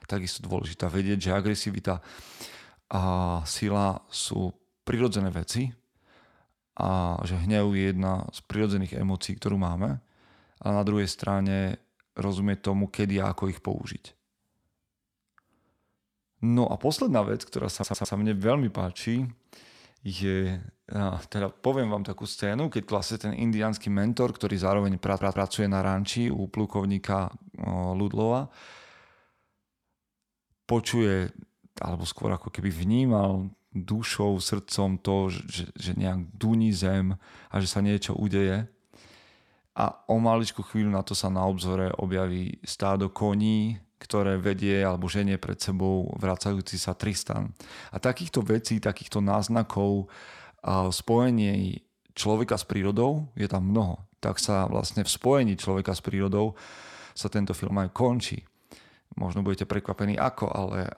takisto dôležitá vedieť, že agresivita a sila sú prirodzené veci a že hnev je jedna z prirodzených emócií, ktorú máme. A na druhej strane rozumie tomu, kedy a ako ich použiť. No a posledná vec, ktorá sa mne veľmi páči, je, ja teda poviem vám takú scénu, keď klase ten indianský mentor, ktorý zároveň pracuje na ranči u plukovníka Ludlova, počuje, alebo skôr ako keby vnímal dušou, srdcom to, že, že nejak duní zem a že sa niečo udeje. A o maličku chvíľu na to sa na obzore objaví stádo koní, ktoré vedie alebo ženie pred sebou vracajúci sa Tristan. A takýchto vecí, takýchto náznakov a spojenie človeka s prírodou je tam mnoho. Tak sa vlastne v spojení človeka s prírodou sa tento film aj končí. Možno budete prekvapení ako, ale,